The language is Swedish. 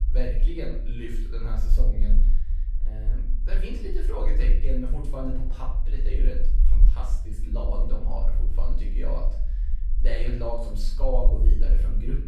verkligen lyft den här säsongen. Eh, det finns lite frågetecken, men fortfarande på pappret är det ett fantastiskt lag de har fortfarande, tycker jag. att Det är ju ett lag som ska gå vidare från